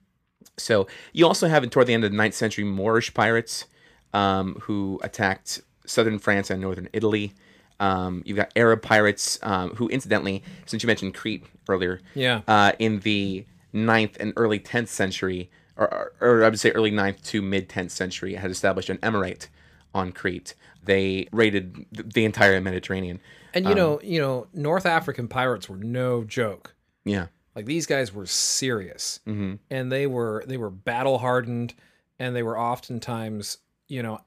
So you also have toward the end of the 9th century Moorish pirates um, who attacked southern France and northern Italy. Um, you've got Arab pirates um, who, incidentally, since you mentioned Crete earlier, yeah. uh, in the 9th and early 10th century, or, or, or I would say early 9th to mid 10th century, had established an emirate on Crete. They raided the, the entire Mediterranean. And, you um, know, you know, North African pirates were no joke. Yeah. Like these guys were serious mm-hmm. and they were they were battle hardened and they were oftentimes, you know,